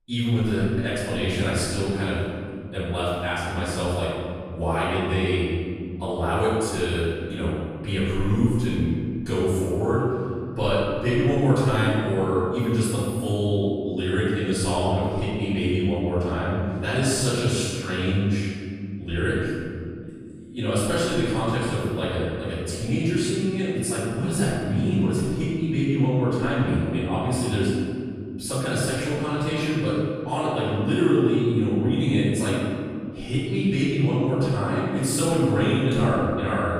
even with the explanation, I still kind of am left asking myself, like, why did they allow it to, you know, be approved and go forward? But baby, one more time, or even just the full lyric in the song of "Hit Me, Baby, One More Time." That is such a strange lyric, you know, especially in the context of like a like a teenager singing it. It's like, what does that mean? What does "Hit Me, Baby, One More Time" mean? I mean, obviously there's some kind of sexual connotation, but on it, like literally, you know, reading it, it's like "Hit Me, Baby, One More Time." It's so ingrained in our in our